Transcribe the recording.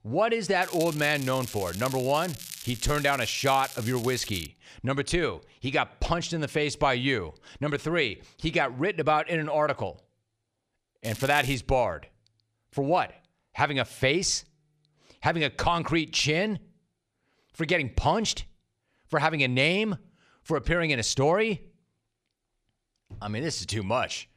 What is that old man known for? Number one, he turned down a shot of your whiskey. Number two, he got punched in the face by you. Number three, he got written about in an article. And for that he's barred. For what? Having a face? Having a concrete chin? For getting punched? For having a name? For appearing in a story? I mean, this is too much,